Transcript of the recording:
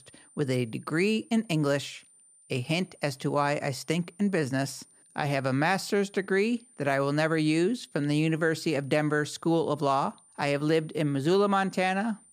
with a degree in English, a hint as to why I stink in business. I have a master's degree that I will never use from the University of Denver School of Law. I have lived in Missoula, Montana,